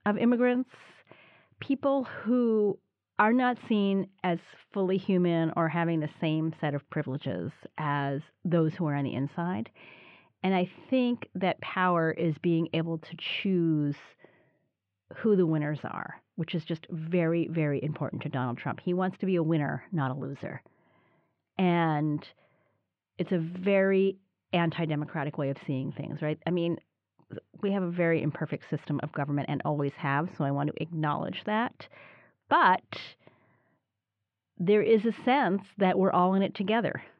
of immigrants, people who are not seen as fully human or having the same set of privileges as those who are on the inside. And I think that power is being able to choose who the winners are, which is just very, very important to Donald Trump. He wants to be a winner, not a loser. And it's a very anti democratic way of seeing things, right? I mean, we have a very imperfect system of government and always have, so I want to acknowledge that. But there is a sense that we're all in it together